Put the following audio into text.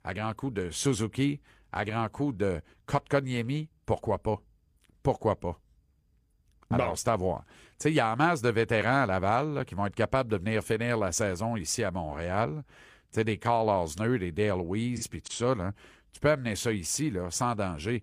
à grand coup de Suzuki, à grand coup de Kotkoniemi, pourquoi pas Pourquoi pas Alors bon. c'est à voir. Tu sais, il y a un masse de vétérans à l'aval là, qui vont être capables de venir finir la saison ici à Montréal. Tu sais, des Carl Osner, des Dale Weiss, puis tout ça, là. Tu peux amener ça ici, là, sans danger,